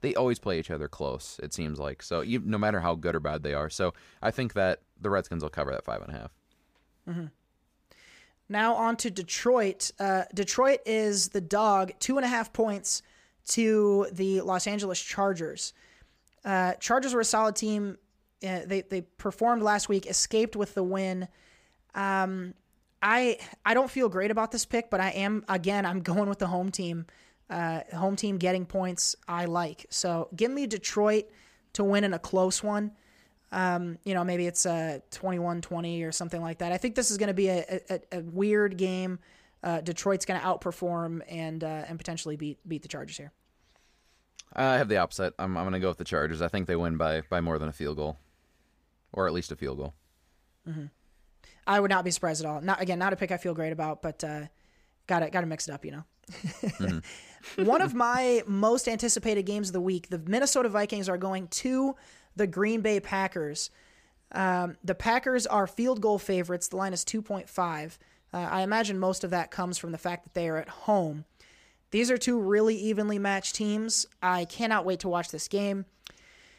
they always play each other close. It seems like so, you, no matter how good or bad they are. So I think that the Redskins will cover that five and a half. Mm-hmm. Now on to Detroit. Uh, Detroit is the dog, two and a half points to the Los Angeles Chargers uh Chargers were a solid team uh, they they performed last week escaped with the win um i i don't feel great about this pick but i am again i'm going with the home team uh home team getting points i like so gimme Detroit to win in a close one um you know maybe it's a 21-20 or something like that i think this is going to be a, a a weird game uh Detroit's going to outperform and uh and potentially beat beat the Chargers here. I have the opposite. I'm, I'm going to go with the Chargers. I think they win by by more than a field goal, or at least a field goal. Mm-hmm. I would not be surprised at all. Not again. Not a pick I feel great about, but got it. Got to mix it up, you know. mm-hmm. One of my most anticipated games of the week: the Minnesota Vikings are going to the Green Bay Packers. Um, the Packers are field goal favorites. The line is 2.5. Uh, I imagine most of that comes from the fact that they are at home these are two really evenly matched teams i cannot wait to watch this game